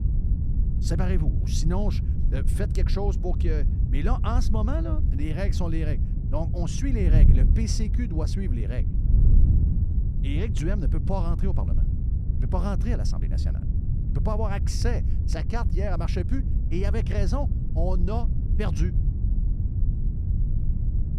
Séparez-vous. Ou sinon, euh, faites quelque chose pour que. Mais là, en ce moment, là, les règles sont les règles. Donc, on suit les règles. Le PCQ doit suivre les règles. Et Éric Duhaime ne peut pas rentrer au Parlement. Il ne peut pas rentrer à l'Assemblée nationale. Il ne peut pas avoir accès. Sa carte hier ne marché plus. Et avec raison, on a perdu.